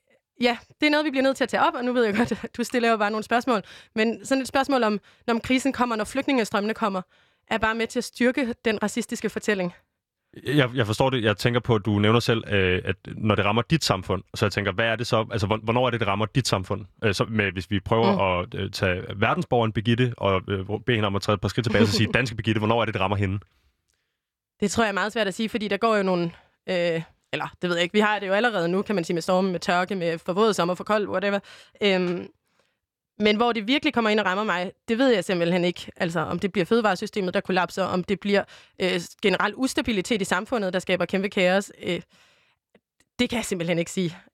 Ja, det er noget, vi bliver nødt til at tage op, og nu ved jeg godt, at du stiller jo bare nogle spørgsmål. Men sådan et spørgsmål om, når krisen kommer, når flygtningestrømmene kommer, er bare med til at styrke den racistiske fortælling. Jeg, jeg forstår det. Jeg tænker på, at du nævner selv, at når det rammer dit samfund, så jeg tænker, hvad er det så? Altså, hvornår er det, det rammer dit samfund? Så med, hvis vi prøver mm. at tage verdensborgeren begitte og bede hende om at træde et par skridt tilbage, og sige danske begitte, hvornår er det, det rammer hende? Det tror jeg er meget svært at sige, fordi der går jo nogle... Øh eller det ved jeg ikke. Vi har det jo allerede nu, kan man sige, med stormen, med tørke, med forvåget sommer, for kold, hvor det øhm, Men hvor det virkelig kommer ind og rammer mig, det ved jeg simpelthen ikke. Altså, om det bliver fødevaresystemet, der kollapser, om det bliver øh, generel ustabilitet i samfundet, der skaber kæmpe kaos. Øh, det kan jeg simpelthen ikke sige.